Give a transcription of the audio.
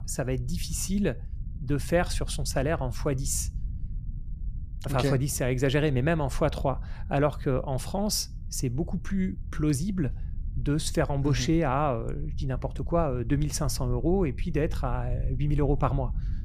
ça va être difficile de faire sur son salaire en x10. Enfin, x10, okay. c'est à exagérer, mais même en x3. Alors que en France, c'est beaucoup plus plausible de se faire embaucher mmh. à, euh, je dis n'importe quoi, euh, 2500 euros et puis d'être à 8000 euros par mois.